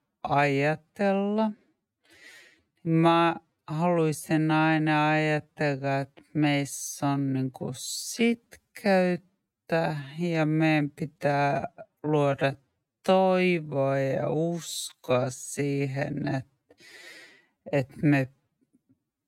ajatella, niin mä haluaisin aina ajatella, että meissä on niinku sitkeyttä ja meidän pitää luoda toivoa ja uskoa siihen, että, että me